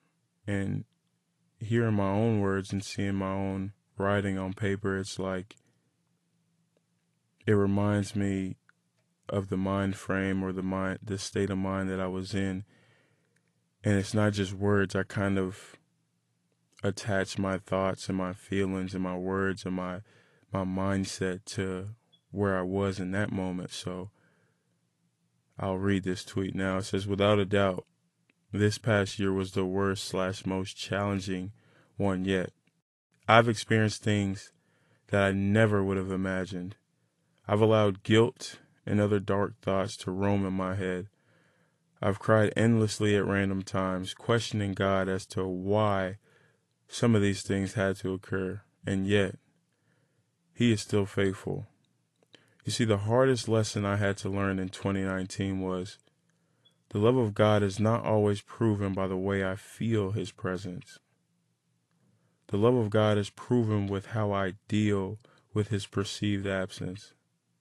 And hearing my own words and seeing my own writing on paper, it's like, it reminds me of the mind frame or the mind the state of mind that I was in, and it's not just words, I kind of attach my thoughts and my feelings and my words and my my mindset to where I was in that moment. so I'll read this tweet now it says, without a doubt, this past year was the worst slash most challenging one yet. I've experienced things that I never would have imagined. I've allowed guilt and other dark thoughts to roam in my head. I've cried endlessly at random times, questioning God as to why some of these things had to occur. And yet, He is still faithful. You see, the hardest lesson I had to learn in 2019 was the love of God is not always proven by the way I feel His presence. The love of God is proven with how I deal with His perceived absence.